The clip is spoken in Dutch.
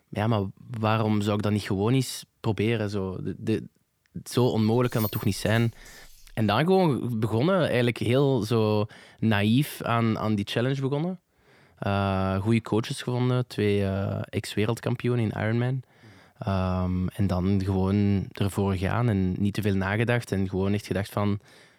ja, maar waarom zou ik dat niet gewoon eens proberen? Zo, de, de, zo onmogelijk kan dat toch niet zijn. En dan gewoon begonnen, eigenlijk heel zo naïef aan, aan die challenge begonnen. Uh, Goede coaches gevonden, twee uh, ex wereldkampioenen in Ironman, um, en dan gewoon ervoor gaan en niet te veel nagedacht en gewoon echt gedacht van